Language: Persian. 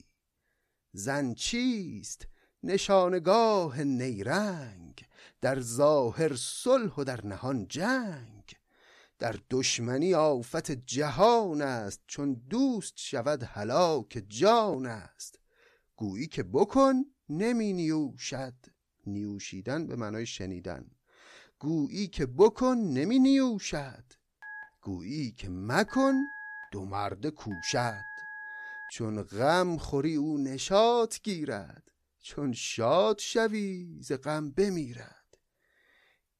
زن چیست نشانگاه نیرنگ در ظاهر صلح و در نهان جنگ در دشمنی آفت جهان است چون دوست شود که جان است گویی که بکن نمی نیوشد نیوشیدن به معنای شنیدن گویی که بکن نمی نیوشد گویی که مکن دو مرد کوشد چون غم خوری او نشات گیرد چون شاد شوی ز غم بمیرد